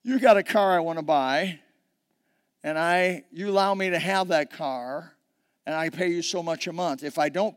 you got a car i want to buy and i you allow me to have that car and i pay you so much a month if i don't